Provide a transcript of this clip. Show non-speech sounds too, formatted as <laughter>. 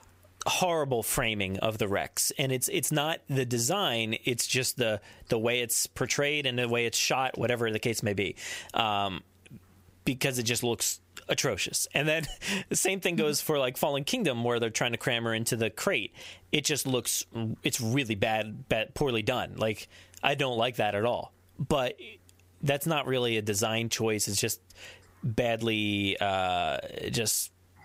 horrible framing of the Rex and it's it's not the design, it's just the the way it's portrayed and the way it's shot, whatever the case may be, um, because it just looks atrocious. And then <laughs> the same thing goes mm-hmm. for like Fallen Kingdom where they're trying to cram her into the crate it just looks it's really bad, bad poorly done like i don't like that at all but that's not really a design choice it's just badly uh, just